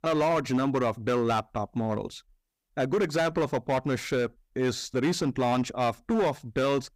and a large number of Dell laptop models. A good example of a partnership is the recent launch of two of Dell's